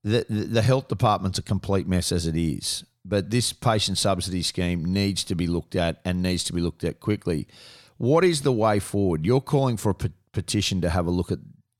the the, the health department's a complete mess as it is. But this patient subsidy scheme needs to be looked at and needs to be looked at quickly. What is the way forward? You're calling for a pe- petition to have a look at